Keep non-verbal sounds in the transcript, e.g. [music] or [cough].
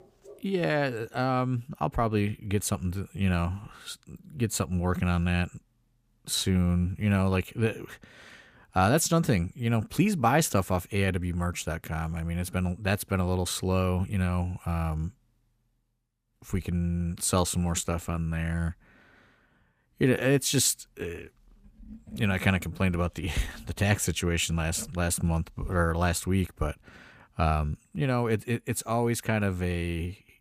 Yeah, um, I'll probably get something to you know get something working on that soon. You know, like uh, that's one thing. You know, please buy stuff off aiwmerch.com. I mean, it's been that's been a little slow. You know, um, if we can sell some more stuff on there. It, it's just uh, you know i kind of complained about the [laughs] the tax situation last last month or last week but um you know it, it it's always kind of a